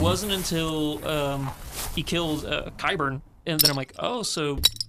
mm-hmm. wasn't until um, he killed kybern uh, and that I'm like, oh, so